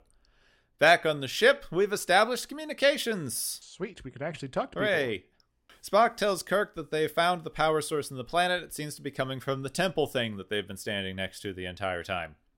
Back on the ship, we've established communications. Sweet. We could actually talk to her. Spock tells Kirk that they found the power source in the planet. It seems to be coming from the temple thing that they've been standing next to the entire time.